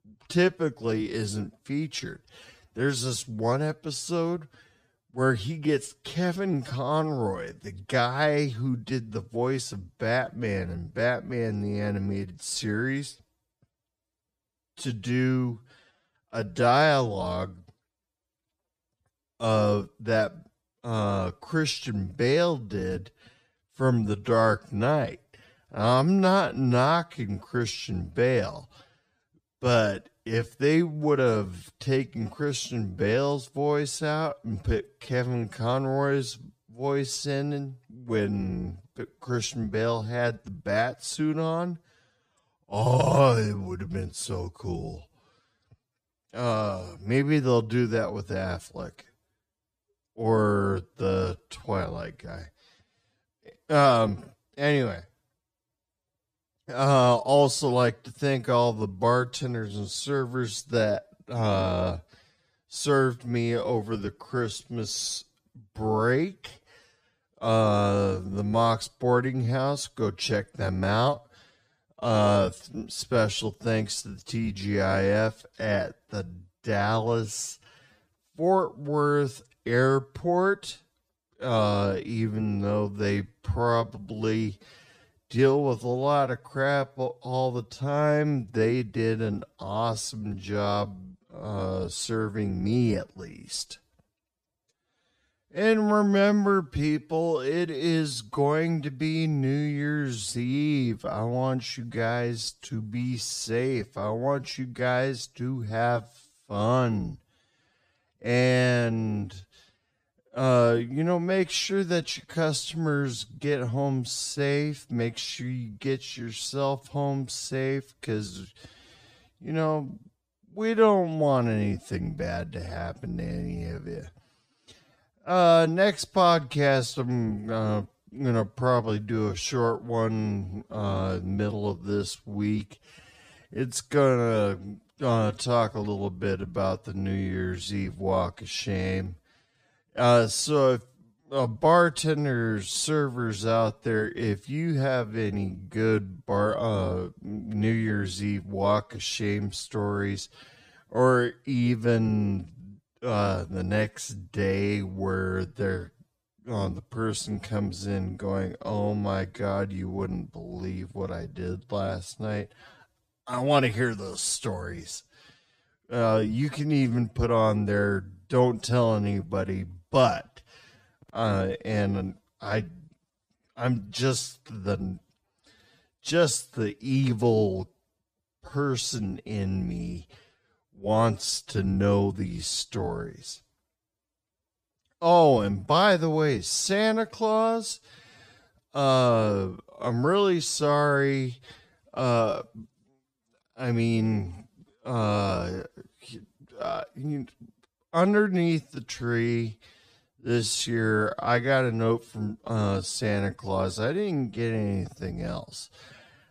typically isn't featured. There's this one episode where he gets Kevin Conroy, the guy who did the voice of Batman in Batman the Animated Series, to do a dialogue of that uh, Christian Bale did. From The Dark Knight. Now, I'm not knocking Christian Bale, but if they would have taken Christian Bale's voice out and put Kevin Conroy's voice in when Christian Bale had the bat suit on, oh, it would have been so cool. Uh, maybe they'll do that with Affleck or the Twilight guy. Um, anyway, i uh, also like to thank all the bartenders and servers that uh, served me over the Christmas break. Uh, the Mox Boarding House, go check them out. Uh, special thanks to the TGIF at the Dallas Fort Worth Airport. Uh, even though they probably deal with a lot of crap all the time, they did an awesome job uh, serving me at least. And remember, people, it is going to be New Year's Eve. I want you guys to be safe. I want you guys to have fun. And, uh, you know, make sure that your customers get home safe. Make sure you get yourself home safe because, you know, we don't want anything bad to happen to any of you. Uh, next podcast, I'm uh, gonna probably do a short one uh, middle of this week. It's gonna uh, talk a little bit about the New Year's Eve walk of shame. Uh, so, if a bartender servers out there, if you have any good bar, uh, New Year's Eve walk of shame stories, or even uh, the next day where they're uh, the person comes in going, "Oh my God, you wouldn't believe what I did last night." I want to hear those stories. Uh, you can even put on there, don't tell anybody. But uh, and I, I'm just the, just the evil person in me wants to know these stories oh and by the way Santa Claus uh I'm really sorry uh I mean uh, uh underneath the tree this year I got a note from uh, Santa Claus I didn't get anything else